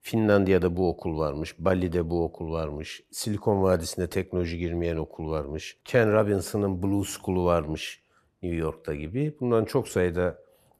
Finlandiya'da bu okul varmış. Bali'de bu okul varmış. Silikon Vadisi'nde teknoloji girmeyen okul varmış. Ken Robinson'ın Blue School'u varmış New York'ta gibi. Bundan çok sayıda